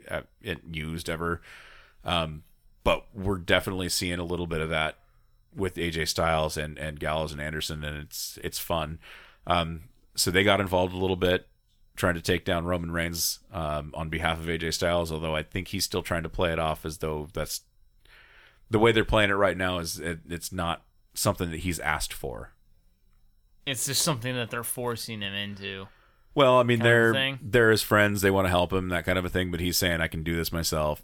it used ever, um, but we're definitely seeing a little bit of that with AJ Styles and and Gallows and Anderson, and it's it's fun. Um, so they got involved a little bit, trying to take down Roman Reigns um, on behalf of AJ Styles. Although I think he's still trying to play it off as though that's the way they're playing it right now. Is it, it's not something that he's asked for it's just something that they're forcing him into. Well, I mean, they are they're his friends, they want to help him, that kind of a thing, but he's saying I can do this myself,